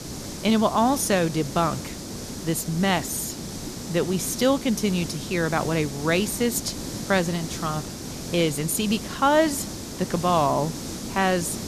And it will also debunk this mess that we still continue to hear about what a racist president Trump is. And see, because the cabal has has